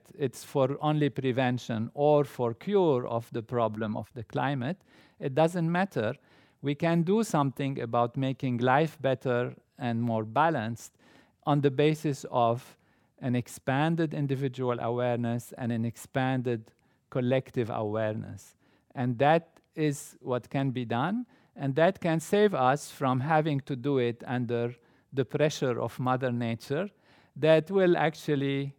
it's for only prevention or for cure of the problem of the climate. It doesn't matter. We can do something about making life better and more balanced on the basis of an expanded individual awareness and an expanded. Collective awareness. And that is what can be done. And that can save us from having to do it under the pressure of Mother Nature, that will actually,